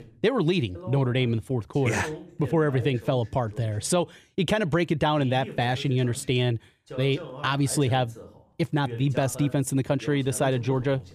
They were leading Notre Dame in the fourth quarter yeah. before everything fell apart there. So you kind of break it down in that fashion. You understand they obviously have, if not the best defense in the country, the side of Georgia,